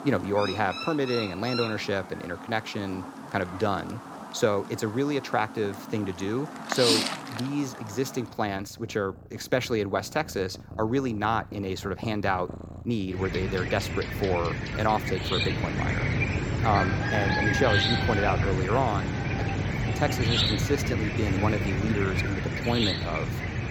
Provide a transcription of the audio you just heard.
you know, you already have permitting and land ownership and interconnection kind of done, so it's a really attractive thing to do. So these existing plants, which are especially in West Texas, are really not in a sort of handout need where they they're desperate for an offtake for a Bitcoin miner. Um, and I mean, Shell, as you pointed out earlier on. Texas has consistently been one of the leaders in the deployment of,